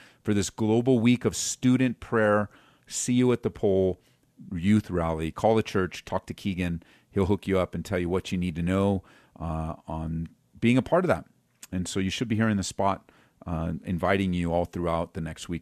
For this global week of student prayer, see you at the poll youth rally. Call the church, talk to Keegan. He'll hook you up and tell you what you need to know uh, on being a part of that. And so you should be here in the spot, uh, inviting you all throughout the next